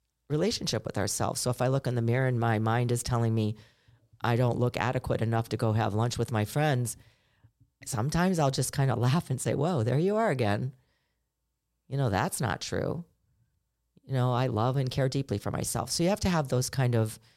relationship with ourselves. So if I look in the mirror and my mind is telling me I don't look adequate enough to go have lunch with my friends. Sometimes I'll just kind of laugh and say, "Whoa, there you are again." You know that's not true. You know I love and care deeply for myself, so you have to have those kind of.